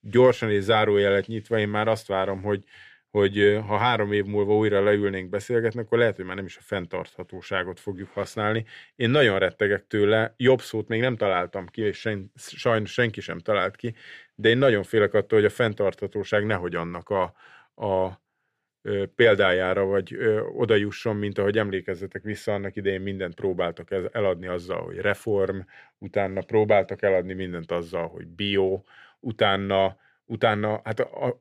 gyorsan és zárójelet nyitva, én már azt várom, hogy hogy ha három év múlva újra leülnénk beszélgetni, akkor lehet, hogy már nem is a fenntarthatóságot fogjuk használni. Én nagyon rettegek tőle, jobb szót még nem találtam ki, és sen, sajnos senki sem talált ki, de én nagyon félek attól, hogy a fenntarthatóság nehogy annak a, a példájára, vagy odajusson, mint ahogy emlékezetek vissza, annak idején mindent próbáltak eladni azzal, hogy reform, utána próbáltak eladni mindent azzal, hogy bio, utána. Utána, hát a,